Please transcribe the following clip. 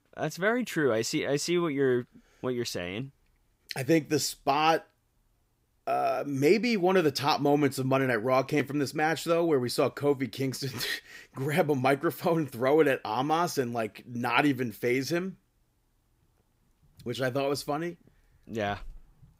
That's very true. I see I see what you're what you're saying. I think the spot uh maybe one of the top moments of Monday Night Raw came from this match though, where we saw Kofi Kingston grab a microphone, throw it at Amos and like not even phase him. Which I thought was funny. Yeah. Uh